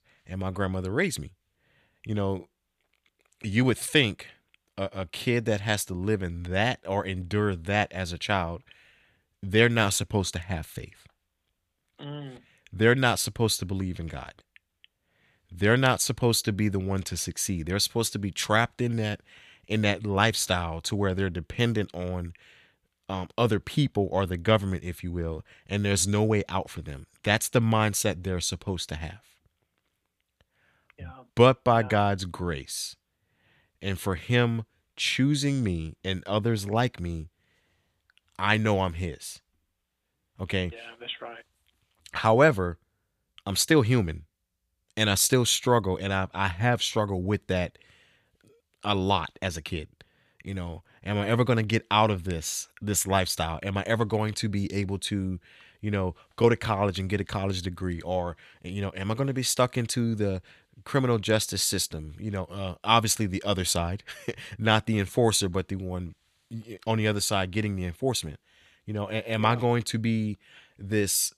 and my grandmother raised me. You know, you would think a, a kid that has to live in that or endure that as a child, they're not supposed to have faith. Mm they're not supposed to believe in god they're not supposed to be the one to succeed they're supposed to be trapped in that in that lifestyle to where they're dependent on um, other people or the government if you will and there's no way out for them that's the mindset they're supposed to have. Yeah. but by yeah. god's grace and for him choosing me and others like me i know i'm his okay yeah that's right however i'm still human and i still struggle and I've, i have struggled with that a lot as a kid you know am i ever going to get out of this this lifestyle am i ever going to be able to you know go to college and get a college degree or you know am i going to be stuck into the criminal justice system you know uh, obviously the other side not the enforcer but the one on the other side getting the enforcement you know a- am i going to be this